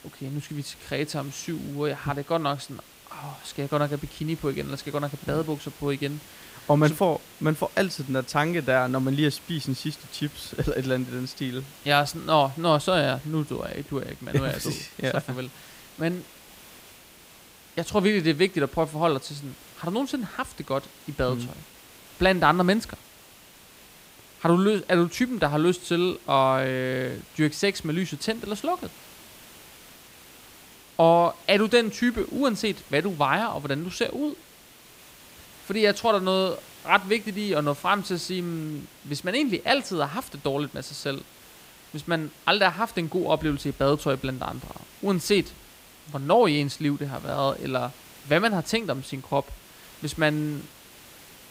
okay, nu skal vi til Kreta om syv uger, jeg har mm. det godt nok sådan, Oh, skal jeg godt nok have bikini på igen, eller skal jeg godt nok have badebukser på igen? Og man, så, får, man får, altid den der tanke der, er, når man lige har spist en sidste chips, eller et eller andet i den stil. Ja, så, nå, nå, så er jeg, nu du er jeg ikke, du er ikke, men nu er jeg ja. så farvel. Men jeg tror virkelig, det er vigtigt at prøve at forholde dig til sådan, har du nogensinde haft det godt i badetøj, hmm. blandt andre mennesker? Har du lyst, er du typen, der har lyst til at øh, dyrke sex med lyset tændt eller slukket? Og er du den type, uanset hvad du vejer og hvordan du ser ud? Fordi jeg tror, der er noget ret vigtigt i at nå frem til at sige, at hvis man egentlig altid har haft det dårligt med sig selv, hvis man aldrig har haft en god oplevelse i badetøj blandt andre, uanset hvornår i ens liv det har været, eller hvad man har tænkt om sin krop, hvis man